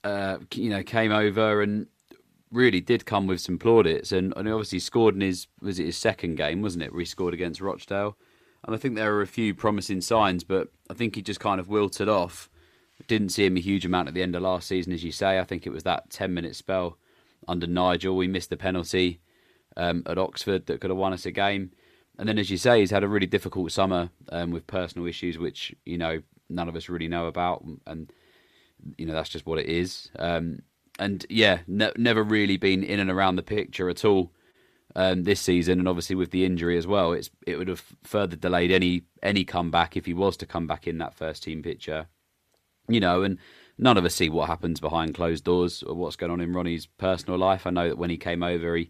Uh, you know, came over and really did come with some plaudits, and, and he obviously scored in his was it his second game, wasn't it? Where he scored against Rochdale, and I think there are a few promising signs, but I think he just kind of wilted off. Didn't see him a huge amount at the end of last season, as you say. I think it was that ten-minute spell under Nigel. We missed the penalty um, at Oxford that could have won us a game, and then, as you say, he's had a really difficult summer um, with personal issues, which you know none of us really know about, and you know that's just what it is. Um, and yeah, n- never really been in and around the picture at all um, this season, and obviously with the injury as well. It's it would have further delayed any any comeback if he was to come back in that first team picture. You know, and none of us see what happens behind closed doors or what's going on in Ronnie's personal life. I know that when he came over, he,